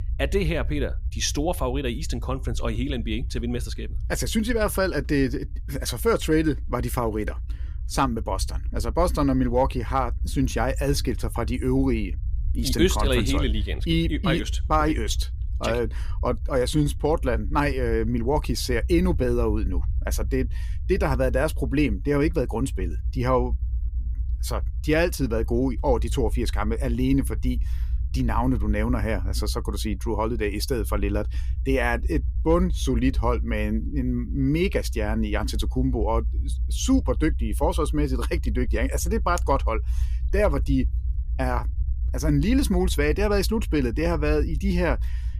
Er det her, Peter, de store favoritter i Eastern Conference og i hele NBA til at vinde mesterskabet? Altså, jeg synes i hvert fald, at det, altså, før traded, var de favoritter sammen med Boston. Altså Boston og Milwaukee har, synes jeg, adskilt sig fra de øvrige I Eastern øst Conference. Eller i, I, I, i, I Øst eller I, hele Bare okay. i Øst. Og, okay. og, og, og jeg synes Portland, nej uh, Milwaukee ser endnu bedre ud nu. Altså det, det, der har været deres problem, det har jo ikke været grundspillet. De har jo så, de har altid været gode over de 82 kampe, alene fordi de navne, du nævner her, altså så kan du sige Drew Holiday i stedet for Lillard, det er et bundsolid hold med en, megastjerne mega stjerne i Antetokounmpo og super dygtig forsvarsmæssigt, rigtig dygtige, Altså det er bare et godt hold. Der hvor de er altså en lille smule svage, det har været i slutspillet, det har været i de her